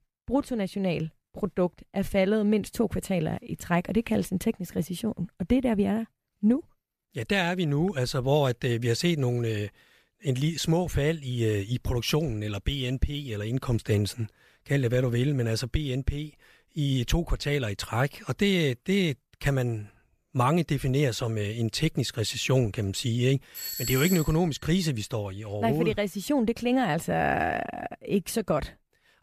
bruttonational produkt er faldet mindst to kvartaler i træk, og det kaldes en teknisk recession. Og det er der, vi er nu. Ja, der er vi nu, altså, hvor at, øh, vi har set nogle, øh, en små fald i, øh, i produktionen, eller BNP, eller indkomstdannelsen, kald det, hvad du vil, men altså BNP, i to kvartaler i træk. Og det, det kan man mange definere som øh, en teknisk recession, kan man sige. Ikke? Men det er jo ikke en økonomisk krise, vi står i overhovedet. Nej, fordi recession, det klinger altså ikke så godt.